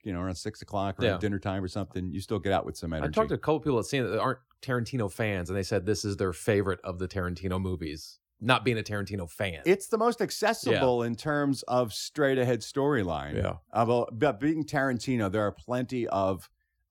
you know, around six o'clock or yeah. at dinner time or something, you still get out with some energy. I talked to a couple people that, seen it, that aren't Tarantino fans and they said this is their favorite of the Tarantino movies, not being a Tarantino fan. It's the most accessible yeah. in terms of straight ahead storyline. Yeah. Uh, well, but being Tarantino, there are plenty of